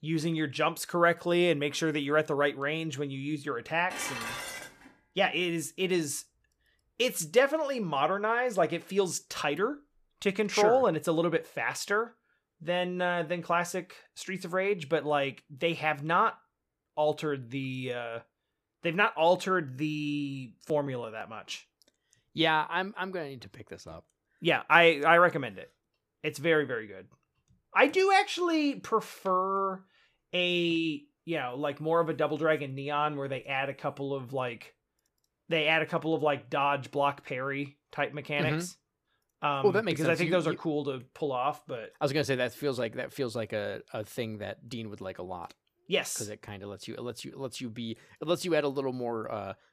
using your jumps correctly and make sure that you're at the right range when you use your attacks. And yeah, it is, it is, it's definitely modernized. Like it feels tighter to control sure. and it's a little bit faster than, uh, than classic Streets of Rage. But like they have not altered the, uh, they've not altered the formula that much. Yeah. I'm, I'm going to need to pick this up. Yeah. I, I recommend it. It's very, very good. I do actually prefer a, you know, like more of a Double Dragon Neon where they add a couple of like, they add a couple of like Dodge Block Parry type mechanics. Well, mm-hmm. um, oh, that makes because sense. I think you, those you, are cool to pull off, but. I was going to say that feels like, that feels like a, a thing that Dean would like a lot. Yes. Because it kind of lets you, it lets you, it lets you be, it lets you add a little more uh